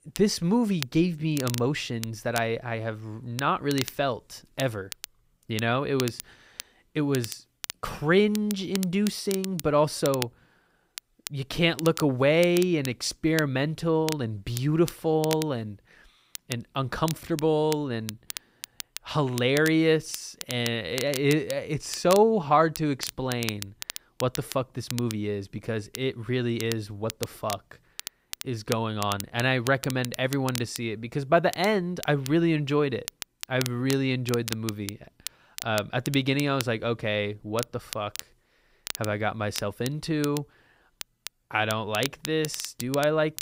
this movie gave me emotions that I I have not really felt ever. You know, it was, it was cringe-inducing, but also, you can't look away and experimental and beautiful and and uncomfortable and. Hilarious, and it's so hard to explain what the fuck this movie is because it really is what the fuck is going on. And I recommend everyone to see it because by the end, I really enjoyed it. I really enjoyed the movie. Um, at the beginning, I was like, okay, what the fuck have I got myself into? I don't like this. Do I like